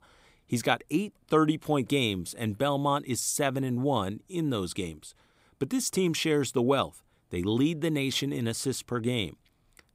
He's got eight 30-point games, and Belmont is seven-one and in those games. But this team shares the wealth. They lead the nation in assists per game.